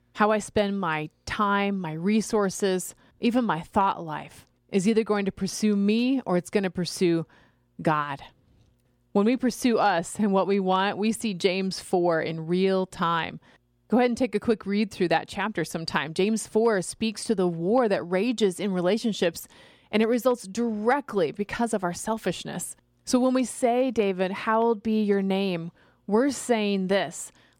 How I spend my time, my resources, even my thought life is either going to pursue me or it's going to pursue God. When we pursue us and what we want, we see James 4 in real time go ahead and take a quick read through that chapter sometime james 4 speaks to the war that rages in relationships and it results directly because of our selfishness so when we say david how old be your name we're saying this